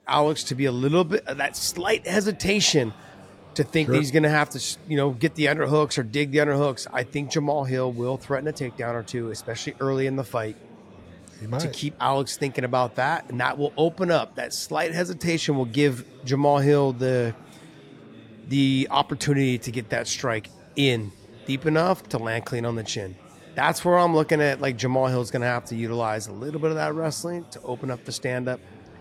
Alex to be a little bit of that slight hesitation to think sure. that he's going to have to, you know, get the underhooks or dig the underhooks. I think Jamal Hill will threaten a takedown or two, especially early in the fight to keep alex thinking about that and that will open up that slight hesitation will give jamal hill the the opportunity to get that strike in deep enough to land clean on the chin that's where i'm looking at like jamal hill's gonna have to utilize a little bit of that wrestling to open up the stand up